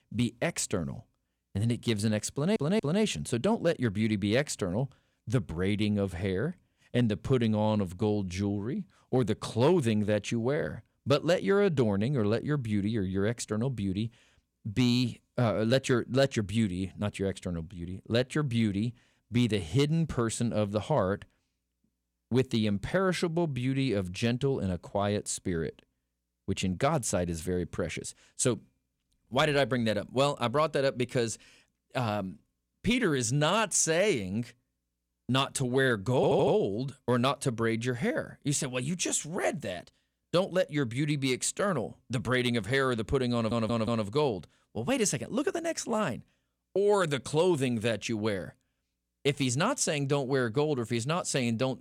be external and then it gives an explanation. So don't let your beauty be external, the braiding of hair and the putting on of gold jewelry or the clothing that you wear. But let your adorning or let your beauty or your external beauty be uh, let your let your beauty, not your external beauty. Let your beauty be the hidden person of the heart with the imperishable beauty of gentle and a quiet spirit which in God's sight is very precious. So why did I bring that up? Well, I brought that up because um, Peter is not saying not to wear gold or not to braid your hair. You said, "Well, you just read that. Don't let your beauty be external—the braiding of hair or the putting on of gold." Well, wait a second. Look at the next line: "Or the clothing that you wear." If he's not saying don't wear gold, or if he's not saying